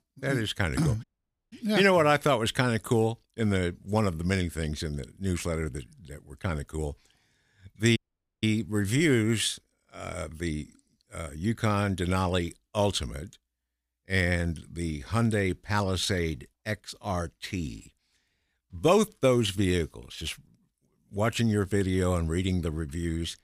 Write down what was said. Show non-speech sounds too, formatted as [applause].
That is kind of cool. [clears throat] yeah. You know what I thought was kind of cool in the one of the many things in the newsletter that that were kind of cool, the reviews, uh, the uh, Yukon Denali Ultimate, and the Hyundai Palisade XRT. Both those vehicles. Just watching your video and reading the reviews